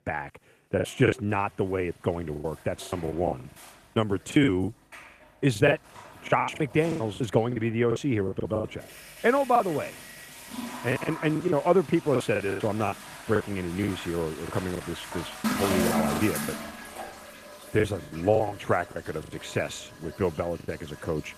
back. That's just not the way it's going to work. That's number one. Number two is that Josh McDaniels is going to be the OC here with Bill Belichick. And oh, by the way, and and, and you know, other people have said this, so I'm not breaking any news here or, or coming up with this this holy wow idea. But there's a long track record of success with Bill Belichick as a coach